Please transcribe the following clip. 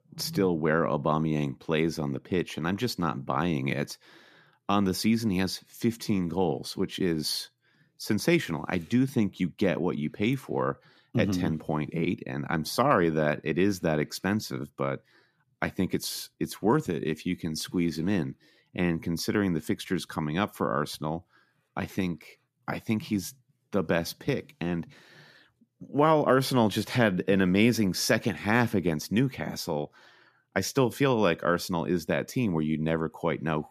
still where Aubameyang plays on the pitch, and I'm just not buying it. On the season, he has 15 goals, which is sensational. I do think you get what you pay for at mm-hmm. 10.8, and I'm sorry that it is that expensive, but. I think it's it's worth it if you can squeeze him in. And considering the fixtures coming up for Arsenal, I think I think he's the best pick. And while Arsenal just had an amazing second half against Newcastle, I still feel like Arsenal is that team where you never quite know